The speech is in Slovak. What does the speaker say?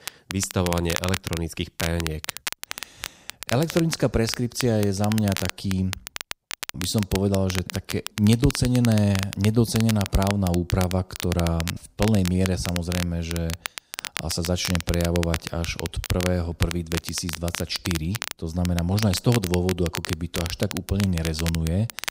vystavovanie elektronických péniek. Elektronická preskripcia je za mňa taký, by som povedal, že také nedocenená právna úprava, ktorá v plnej miere samozrejme, že sa začne prejavovať až od 1.1.2024. To znamená, možno aj z toho dôvodu, ako keby to až tak úplne nerezonuje,